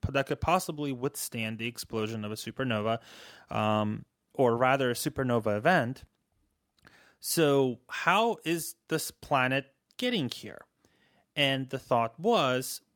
that could possibly withstand the explosion of a supernova, um, or rather, a supernova event. So, how is this planet getting here? And the thought was